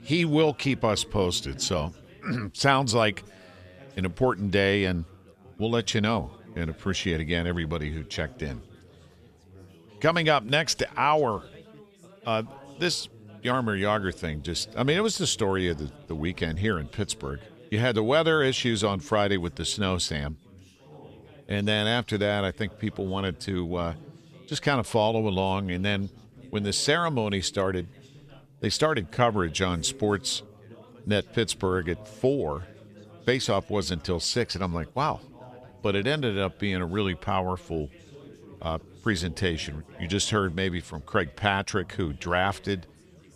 he will keep us posted. So sounds like an important day, and we'll let you know and appreciate again everybody who checked in. Coming up next to our uh, this Yarmer Yager thing just I mean, it was the story of the, the weekend here in Pittsburgh. You had the weather issues on Friday with the snow, Sam. And then after that, I think people wanted to uh, just kind of follow along. And then when the ceremony started, they started coverage on Sports Net Pittsburgh at four. Faceoff wasn't until six. And I'm like, wow. But it ended up being a really powerful uh, presentation. You just heard maybe from Craig Patrick, who drafted